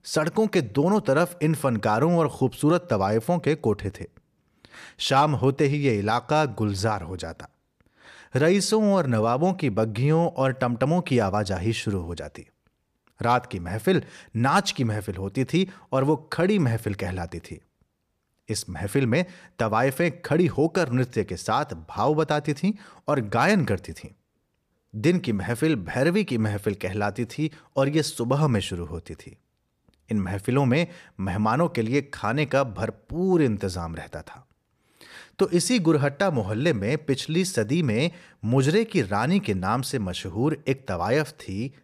सड़कों के दोनों तरफ इन फनकारों और खूबसूरत तवायफों के कोठे थे शाम होते ही यह इलाका गुलजार हो जाता रईसों और नवाबों की बग्घियों और टमटमों की आवाजाही शुरू हो जाती रात की महफिल नाच की महफिल होती थी और वो खड़ी महफिल कहलाती थी इस महफिल में तवाइफें खड़ी होकर नृत्य के साथ भाव बताती थीं और गायन करती थीं। दिन की महफिल भैरवी की महफिल कहलाती थी और ये सुबह में शुरू होती थी इन महफिलों में मेहमानों के लिए खाने का भरपूर इंतजाम रहता था तो इसी गुरहट्टा मोहल्ले में पिछली सदी में मुजरे की रानी के नाम से मशहूर एक तवायफ थी